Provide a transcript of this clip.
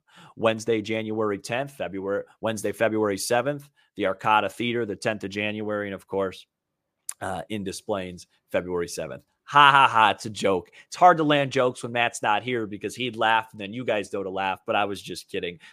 Wednesday, January 10th, February, Wednesday, February 7th, the Arcada Theater, the 10th of January. And of course, uh, in Displays, February 7th ha ha ha it's a joke it's hard to land jokes when matt's not here because he'd laugh and then you guys don't laugh but i was just kidding